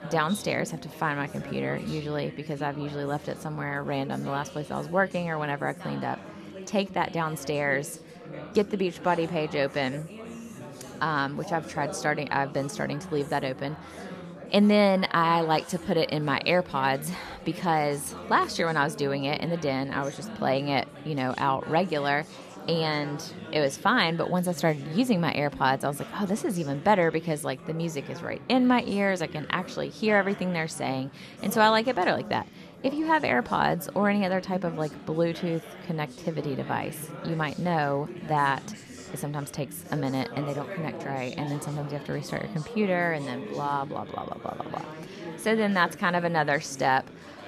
downstairs. I have to find my computer usually because I've usually left it somewhere random, the last place I was working or whenever I cleaned up take that downstairs get the beach body page open um, which i've tried starting i've been starting to leave that open and then i like to put it in my airpods because last year when i was doing it in the den i was just playing it you know out regular and it was fine, but once I started using my airPods, I was like, "Oh, this is even better because like the music is right in my ears, I can actually hear everything they're saying, and so I like it better like that. If you have airPods or any other type of like Bluetooth connectivity device, you might know that it sometimes takes a minute and they don't connect right, and then sometimes you have to restart your computer and then blah blah blah blah blah blah blah. So then that's kind of another step